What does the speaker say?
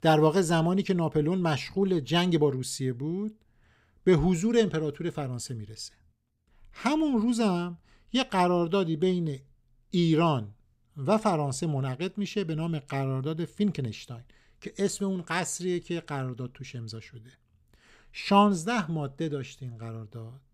در واقع زمانی که ناپلون مشغول جنگ با روسیه بود به حضور امپراتور فرانسه میرسه همون روزم هم یه قراردادی بین ایران و فرانسه منعقد میشه به نام قرارداد فینکنشتاین که اسم اون قصریه که قرارداد توش امضا شده. 16 ماده داشت این قرارداد